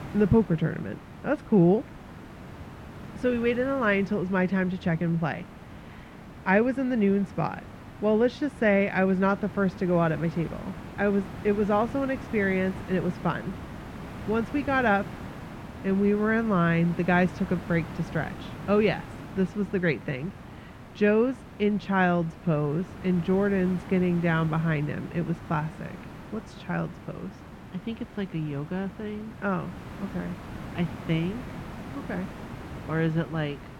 in the poker tournament. That's cool. So we waited in line until it was my time to check and play. I was in the noon spot. Well, let's just say I was not the first to go out at my table. I was, it was also an experience and it was fun. Once we got up and we were in line, the guys took a break to stretch. Oh yes. This was the great thing. Joe's in child's pose and Jordan's getting down behind him. It was classic. What's child's pose? I think it's like a yoga thing. Oh, okay. I think. Okay. Or is it like